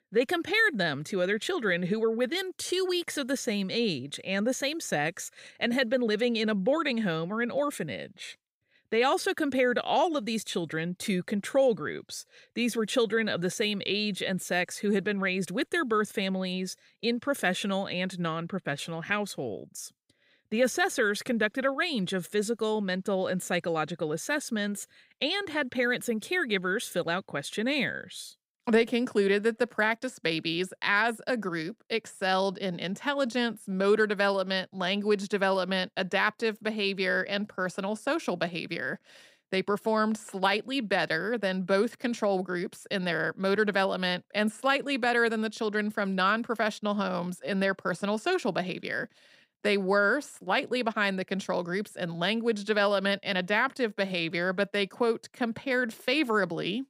They compared them to other children who were within two weeks of the same age and the same sex and had been living in a boarding home or an orphanage. They also compared all of these children to control groups. These were children of the same age and sex who had been raised with their birth families in professional and non professional households. The assessors conducted a range of physical, mental, and psychological assessments and had parents and caregivers fill out questionnaires. They concluded that the practice babies as a group excelled in intelligence, motor development, language development, adaptive behavior, and personal social behavior. They performed slightly better than both control groups in their motor development and slightly better than the children from non professional homes in their personal social behavior. They were slightly behind the control groups in language development and adaptive behavior, but they, quote, compared favorably